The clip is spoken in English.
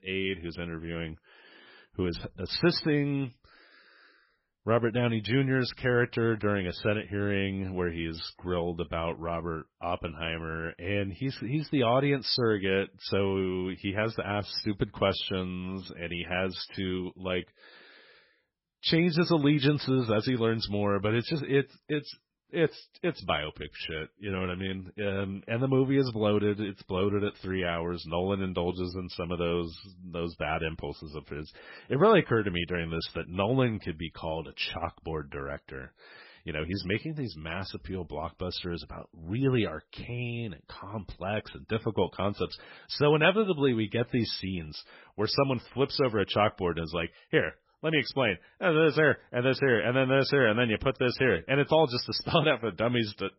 aide who's interviewing, who is assisting Robert Downey Jr.'s character during a Senate hearing where he's grilled about Robert Oppenheimer, and he's he's the audience surrogate. So he has to ask stupid questions, and he has to like change his allegiances as he learns more. But it's just it's it's. It's it's biopic shit, you know what I mean? Um, and the movie is bloated. It's bloated at three hours. Nolan indulges in some of those those bad impulses of his. It really occurred to me during this that Nolan could be called a chalkboard director. You know, he's making these mass appeal blockbusters about really arcane and complex and difficult concepts. So inevitably, we get these scenes where someone flips over a chalkboard and is like, "Here." Let me explain. And this here, and this here, and then this here, and then you put this here. And it's all just to spell it out for the dummies to